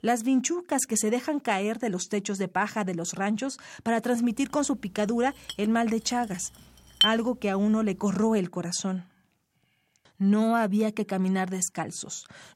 Las vinchucas que se dejan caer de los techos de paja de los ranchos para transmitir con su picadura el mal de Chagas, algo que a uno le corró el corazón. No había que caminar descalzos.